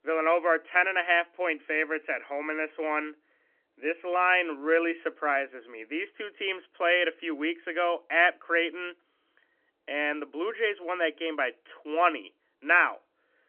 Villanova are ten and a half point favorites at home in this one. This line really surprises me. These two teams played a few weeks ago at Creighton, and the Blue Jays won that game by 20. Now,